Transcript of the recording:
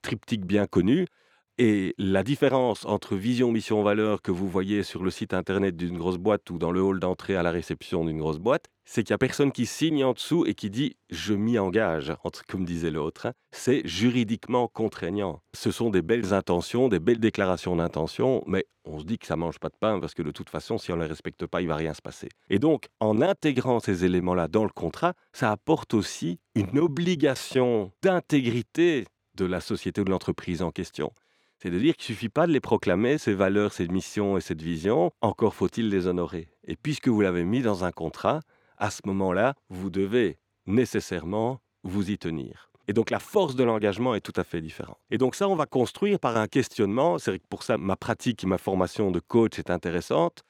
triptyque bien connu. Et la différence entre vision, mission, valeur que vous voyez sur le site internet d'une grosse boîte ou dans le hall d'entrée à la réception d'une grosse boîte, c'est qu'il n'y a personne qui signe en dessous et qui dit je m'y engage, comme disait l'autre. C'est juridiquement contraignant. Ce sont des belles intentions, des belles déclarations d'intention, mais on se dit que ça mange pas de pain parce que de toute façon, si on ne les respecte pas, il ne va rien se passer. Et donc, en intégrant ces éléments-là dans le contrat, ça apporte aussi une obligation d'intégrité de la société ou de l'entreprise en question. C'est à dire qu'il suffit pas de les proclamer ces valeurs, cette missions et cette vision, encore faut-il les honorer. Et puisque vous l'avez mis dans un contrat, à ce moment-là, vous devez nécessairement vous y tenir. Et donc la force de l'engagement est tout à fait différente. Et donc ça on va construire par un questionnement, c'est vrai que pour ça ma pratique et ma formation de coach est intéressante.